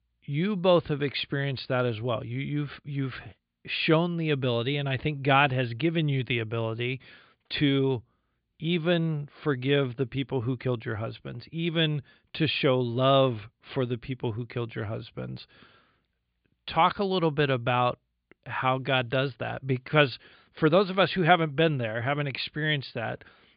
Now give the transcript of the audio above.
You both have experienced that as well. You, you've you've shown the ability, and I think God has given you the ability to. Even forgive the people who killed your husbands, even to show love for the people who killed your husbands. Talk a little bit about how God does that. Because for those of us who haven't been there, haven't experienced that